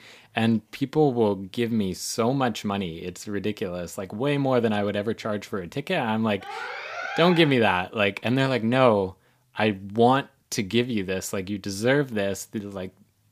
and people will give me so much money it's ridiculous like way more than I would ever charge for a ticket I'm like don't give me that like and they're like no I want to give you this like you deserve this like